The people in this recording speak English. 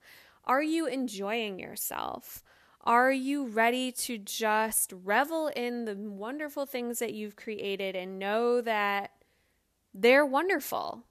are you enjoying yourself? Are you ready to just revel in the wonderful things that you've created and know that they're wonderful?